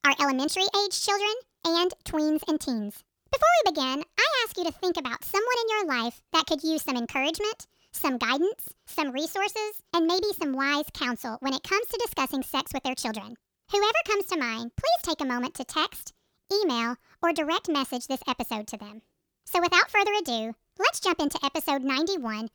our elementary age children, and tweens and teens. Before we begin, I ask you to think about someone in your life that could use some encouragement, some guidance, some resources, and maybe some wise counsel when it comes to discussing sex with their children. Whoever comes to mind, please take a moment to text, email, or direct message this episode to them. So without further ado, let's jump into episode 91